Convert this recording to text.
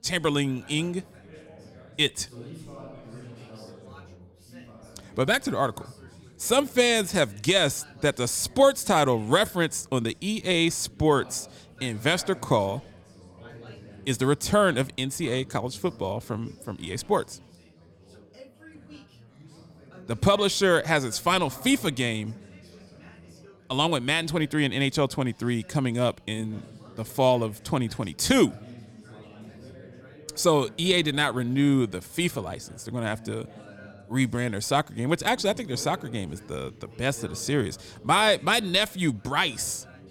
Chamberling ing, it. But back to the article, some fans have guessed that the sports title referenced on the EA Sports investor call is the return of NCAA college football from, from EA Sports. The publisher has its final FIFA game along with Madden 23 and NHL 23 coming up in the fall of 2022. So, EA did not renew the FIFA license. They're going to have to rebrand their soccer game, which actually I think their soccer game is the, the best of the series. My, my nephew, Bryce,